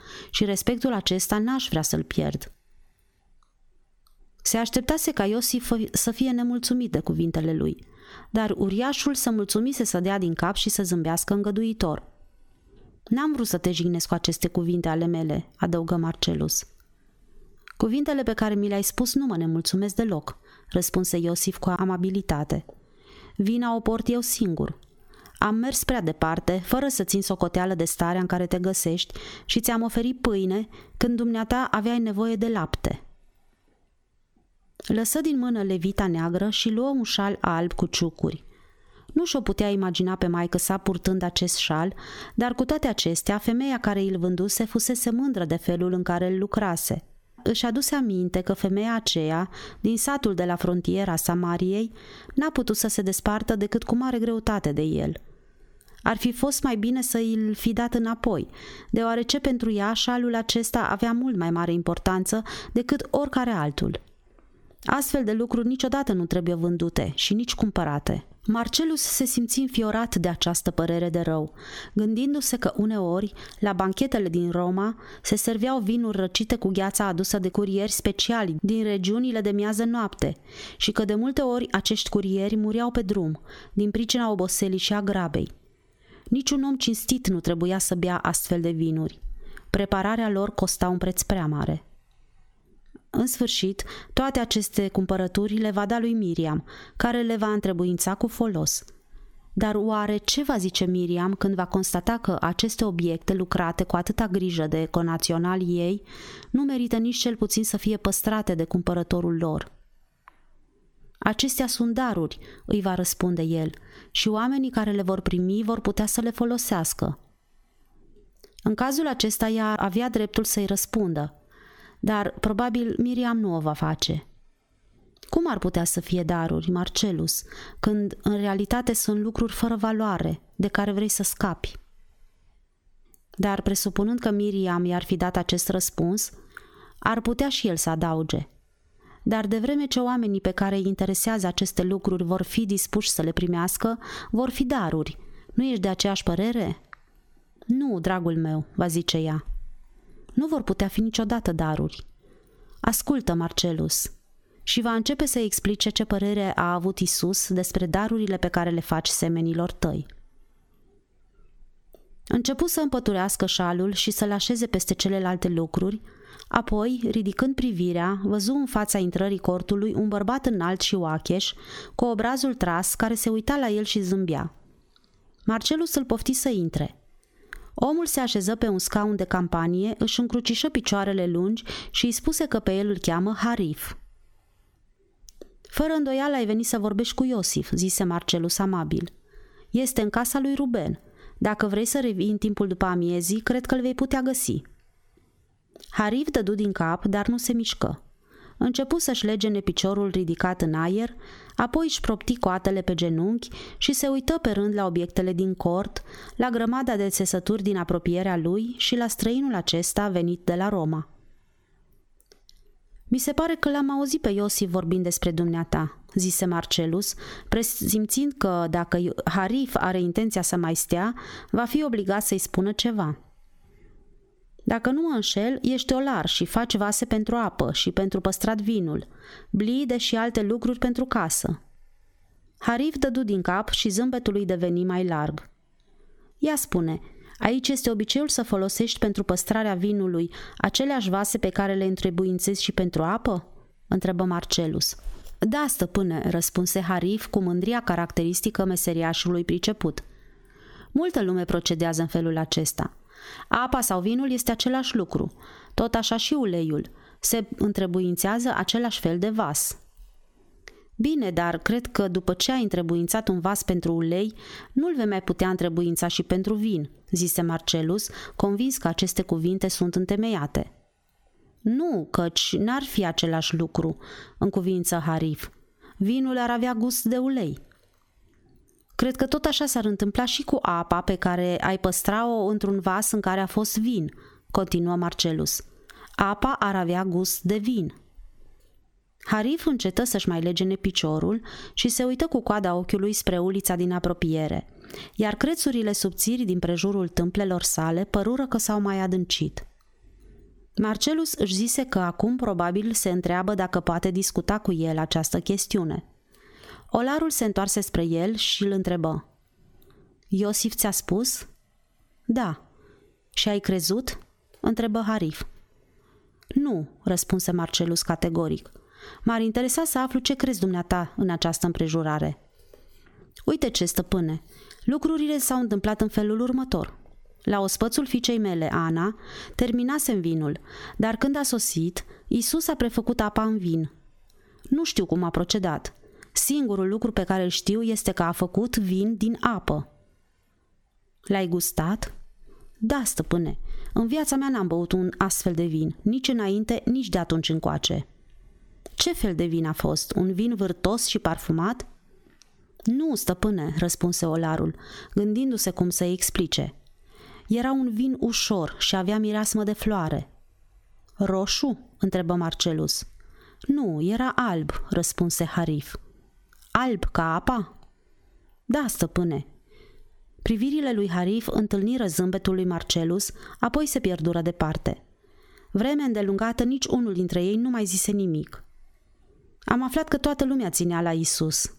și respectul acesta n-aș vrea să-l pierd. Se așteptase ca Iosif să fie nemulțumit de cuvintele lui, dar uriașul să mulțumise să dea din cap și să zâmbească îngăduitor. N-am vrut să te jignesc cu aceste cuvinte ale mele, adăugă Marcelus. Cuvintele pe care mi le-ai spus nu mă nemulțumesc deloc, răspunse Iosif cu amabilitate. Vina o port eu singur, am mers prea departe, fără să țin socoteală de starea în care te găsești și ți-am oferit pâine când dumneata avea nevoie de lapte. Lăsă din mână levita neagră și luă un șal alb cu ciucuri. Nu și-o putea imagina pe maică sa purtând acest șal, dar cu toate acestea, femeia care îl vânduse fusese mândră de felul în care îl lucrase. Își aduse aminte că femeia aceea, din satul de la frontiera Samariei, n-a putut să se despartă decât cu mare greutate de el ar fi fost mai bine să îl fi dat înapoi, deoarece pentru ea șalul acesta avea mult mai mare importanță decât oricare altul. Astfel de lucruri niciodată nu trebuie vândute și nici cumpărate. Marcelus se simți înfiorat de această părere de rău, gândindu-se că uneori, la banchetele din Roma, se serveau vinuri răcite cu gheața adusă de curieri speciali din regiunile de miază-noapte și că de multe ori acești curieri muriau pe drum, din pricina oboselii și a grabei. Niciun om cinstit nu trebuia să bea astfel de vinuri. Prepararea lor costa un preț prea mare. În sfârșit, toate aceste cumpărături le va da lui Miriam, care le va întrebuința cu folos. Dar oare ce va zice Miriam când va constata că aceste obiecte, lucrate cu atâta grijă de econaționalii ei, nu merită nici cel puțin să fie păstrate de cumpărătorul lor? Acestea sunt daruri, îi va răspunde el. Și oamenii care le vor primi vor putea să le folosească. În cazul acesta, ea ar avea dreptul să-i răspundă, dar probabil Miriam nu o va face. Cum ar putea să fie daruri, Marcelus, când, în realitate, sunt lucruri fără valoare, de care vrei să scapi? Dar, presupunând că Miriam i-ar fi dat acest răspuns, ar putea și el să adauge. Dar de vreme ce oamenii pe care îi interesează aceste lucruri vor fi dispuși să le primească, vor fi daruri. Nu ești de aceeași părere? Nu, dragul meu, va zice ea. Nu vor putea fi niciodată daruri. Ascultă, Marcelus. Și va începe să explice ce părere a avut Isus despre darurile pe care le faci semenilor tăi. Începu să împăturească șalul și să-l așeze peste celelalte lucruri, Apoi, ridicând privirea, văzu în fața intrării cortului un bărbat înalt și oacheș, cu obrazul tras care se uita la el și zâmbea. Marcelus îl pofti să intre. Omul se așeză pe un scaun de campanie, își încrucișă picioarele lungi și îi spuse că pe el îl cheamă Harif. Fără îndoială ai venit să vorbești cu Iosif, zise Marcelus amabil. Este în casa lui Ruben. Dacă vrei să revii în timpul după amiezii, cred că îl vei putea găsi. Harif dădu din cap, dar nu se mișcă. Începu să-și lege nepiciorul ridicat în aer, apoi își propti coatele pe genunchi și se uită pe rând la obiectele din cort, la grămada de țesături din apropierea lui și la străinul acesta venit de la Roma. Mi se pare că l-am auzit pe Iosif vorbind despre dumneata," zise Marcelus, presimțind că dacă Harif are intenția să mai stea, va fi obligat să-i spună ceva. Dacă nu mă înșel, ești o lar și faci vase pentru apă și pentru păstrat vinul, blide și alte lucruri pentru casă. Harif dădu din cap și zâmbetul lui deveni mai larg. Ea spune: Aici este obiceiul să folosești pentru păstrarea vinului aceleași vase pe care le întrebuințesc și pentru apă? întrebă Marcelus. Da, stăpâne, răspunse Harif cu mândria caracteristică meseriașului priceput. Multă lume procedează în felul acesta. Apa sau vinul este același lucru, tot așa și uleiul. Se întrebuințează același fel de vas. Bine, dar cred că după ce ai întrebuințat un vas pentru ulei, nu-l vei mai putea întrebuința și pentru vin, zise Marcelus, convins că aceste cuvinte sunt întemeiate. Nu, căci n-ar fi același lucru, în cuvință Harif. Vinul ar avea gust de ulei. Cred că tot așa s-ar întâmpla și cu apa pe care ai păstra-o într-un vas în care a fost vin, Continua Marcelus. Apa ar avea gust de vin. Harif încetă să-și mai lege piciorul și se uită cu coada ochiului spre ulița din apropiere, iar crețurile subțiri din prejurul tâmplelor sale părură că s-au mai adâncit. Marcelus își zise că acum probabil se întreabă dacă poate discuta cu el această chestiune. Olarul se întoarse spre el și îl întrebă. Iosif ți-a spus? Da. Și ai crezut? Întrebă Harif. Nu, răspunse Marcelus categoric. M-ar interesa să aflu ce crezi dumneata în această împrejurare. Uite ce, stăpâne, lucrurile s-au întâmplat în felul următor. La ospățul fiicei mele, Ana, terminase în vinul, dar când a sosit, Isus a prefăcut apa în vin. Nu știu cum a procedat, Singurul lucru pe care îl știu este că a făcut vin din apă. L-ai gustat? Da, stăpâne. În viața mea n-am băut un astfel de vin, nici înainte, nici de atunci încoace. Ce fel de vin a fost? Un vin vârtos și parfumat? Nu, stăpâne, răspunse olarul, gândindu-se cum să-i explice. Era un vin ușor și avea mireasmă de floare. Roșu? întrebă Marcelus. Nu, era alb, răspunse Harif alb ca apa? Da, stăpâne. Privirile lui Harif întâlniră zâmbetul lui Marcelus, apoi se pierdură departe. Vreme îndelungată, nici unul dintre ei nu mai zise nimic. Am aflat că toată lumea ținea la Isus,